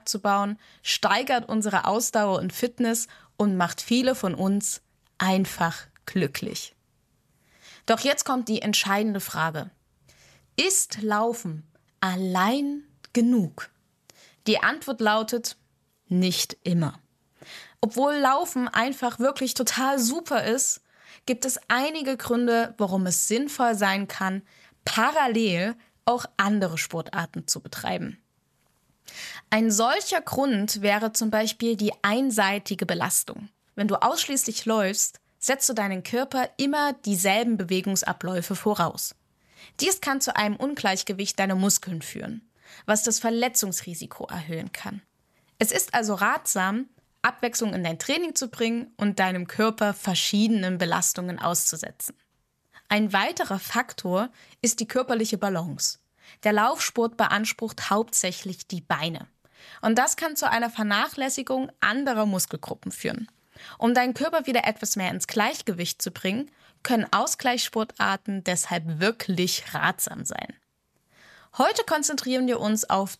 steigert unsere Ausdauer und Fitness und macht viele von uns einfach glücklich. Doch jetzt kommt die entscheidende Frage. Ist Laufen allein genug? Die Antwort lautet nicht immer. Obwohl Laufen einfach wirklich total super ist, gibt es einige Gründe, warum es sinnvoll sein kann, parallel auch andere Sportarten zu betreiben. Ein solcher Grund wäre zum Beispiel die einseitige Belastung. Wenn du ausschließlich läufst, setzt du deinen Körper immer dieselben Bewegungsabläufe voraus. Dies kann zu einem Ungleichgewicht deiner Muskeln führen, was das Verletzungsrisiko erhöhen kann. Es ist also ratsam, Abwechslung in dein Training zu bringen und deinem Körper verschiedenen Belastungen auszusetzen. Ein weiterer Faktor ist die körperliche Balance. Der Laufsport beansprucht hauptsächlich die Beine und das kann zu einer Vernachlässigung anderer Muskelgruppen führen. Um deinen Körper wieder etwas mehr ins Gleichgewicht zu bringen, können Ausgleichssportarten deshalb wirklich ratsam sein. Heute konzentrieren wir uns auf